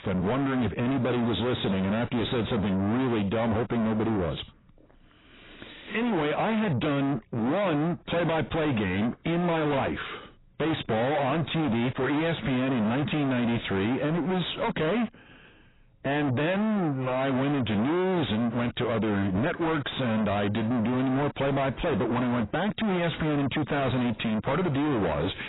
and wondering if anybody was listening. And after you said something really dumb, hoping nobody was. Anyway, I had done one play by play game in my life. Baseball on TV for ESPN in 1993, and it was okay. And then I went into news and went to other networks, and I didn't do any more play by play. But when I went back to ESPN in 2018, part of the deal was,